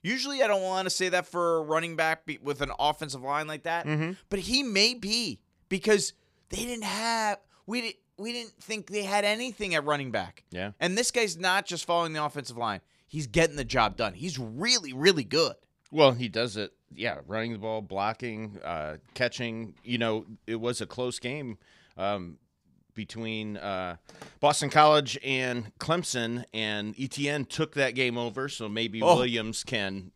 Usually, I don't want to say that for a running back with an offensive line like that, mm-hmm. but he may be because they didn't have we. Didn't, we didn't think they had anything at running back yeah and this guy's not just following the offensive line he's getting the job done he's really really good well he does it yeah running the ball blocking uh catching you know it was a close game um, between uh boston college and clemson and etn took that game over so maybe oh. williams can